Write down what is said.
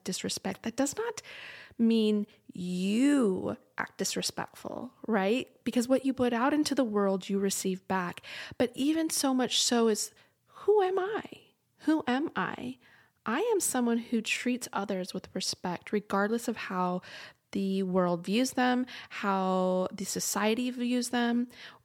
disrespect, that does not mean you act disrespectful, right? Because what you put out into the world, you receive back. But even so much so is who am I? Who am I? I am someone who treats others with respect, regardless of how the world views them, how the society views them,